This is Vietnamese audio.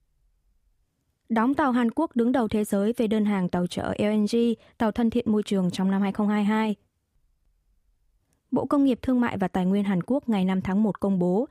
Đóng tàu Hàn Quốc đứng đầu thế giới về đơn hàng tàu chở LNG, tàu thân thiện môi trường trong năm 2022, Bộ Công nghiệp Thương mại và Tài nguyên Hàn Quốc ngày 5 tháng 1 công bố,